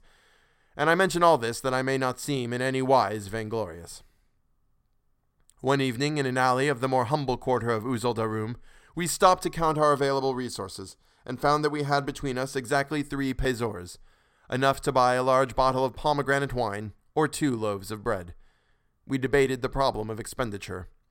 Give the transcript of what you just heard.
And I mention all this that I may not seem in any wise vainglorious. One evening, in an alley of the more humble quarter of Uzal Darum, we stopped to count our available resources and found that we had between us exactly three pesos, enough to buy a large bottle of pomegranate wine or two loaves of bread. We debated the problem of expenditure.